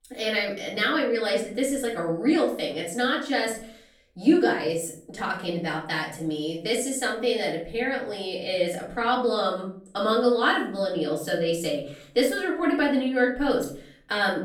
and i now i realize that this is like a real thing it's not just you guys talking about that to me this is something that apparently is a problem among a lot of millennials so they say this was reported by the new york post um,